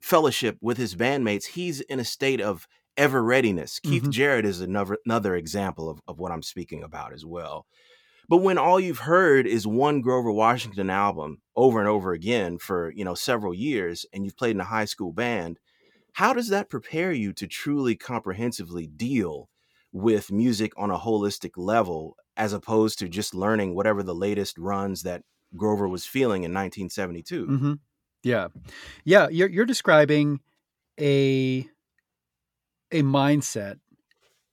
fellowship with his bandmates. He's in a state of Ever readiness. Keith mm-hmm. Jarrett is another another example of, of what I'm speaking about as well. But when all you've heard is one Grover Washington album over and over again for you know several years, and you've played in a high school band, how does that prepare you to truly comprehensively deal with music on a holistic level, as opposed to just learning whatever the latest runs that Grover was feeling in 1972? Mm-hmm. Yeah, yeah. You're, you're describing a a mindset